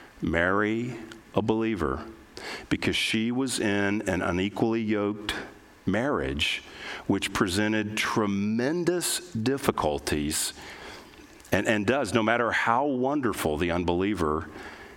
marry a believer because she was in an unequally yoked marriage, which presented tremendous difficulties and, and does, no matter how wonderful the unbeliever